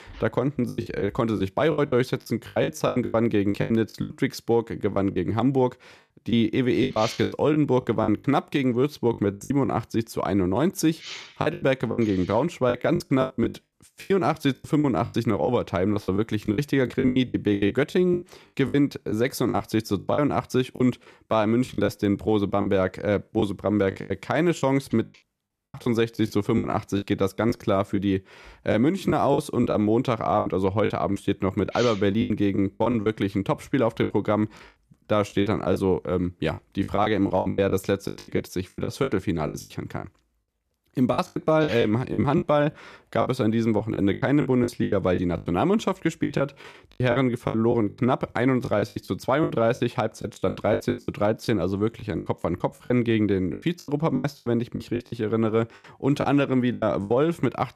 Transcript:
Da konnten sich, äh, konnte sich Bayreuth durchsetzen, Kreilsheim gewann gegen Chemnitz, Ludwigsburg gewann gegen Hamburg. Die EWE-Baskets Oldenburg gewann knapp gegen Würzburg mit 87 zu 91. Heidelberg gewann gegen Braunschweig ganz knapp mit 84 zu 85 nach Overtime. Das war wirklich ein richtiger Krimi. Die BG Göttingen gewinnt 86 zu 82. Und Bayern München lässt den Bamberg, äh, Bose Bramberg äh, keine Chance. Mit 68 zu 85 geht das ganz klar für die äh, Münchner aus. Und am Montagabend, also heute Abend, steht noch mit Alba Berlin gegen Bonn wirklich ein Topspiel auf dem Programm da steht dann also ähm, ja die frage im raum wer das letzte ticket sich für das viertelfinale sichern kann. Im Basketball, äh, im Handball gab es an diesem Wochenende keine Bundesliga, weil die Nationalmannschaft gespielt hat. Die Herren verloren knapp 31 zu 32, Halbzeitstand 13 zu 13, also wirklich ein Kopf an Kopf Rennen gegen den vize wenn ich mich richtig erinnere. Unter anderem wieder Wolf mit